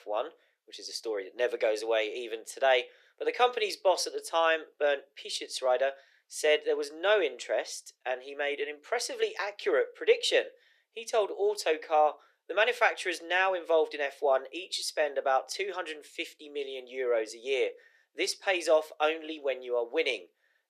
which is a story that never goes away even today. But the company's boss at the time, Bernd Pischitzreiter, said there was no interest and he made an impressively accurate prediction. He told Autocar the manufacturers now involved in F1 each spend about 250 million euros a year. This pays off only when you are winning.